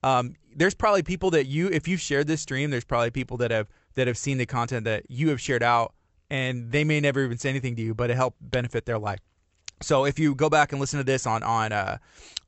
um, there's probably people that you if you've shared this stream, there's probably people that have that have seen the content that you have shared out and they may never even say anything to you but it helped benefit their life so if you go back and listen to this on on, uh,